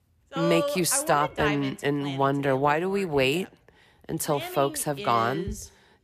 make you stop and, and wonder why do we wait until folks have gone?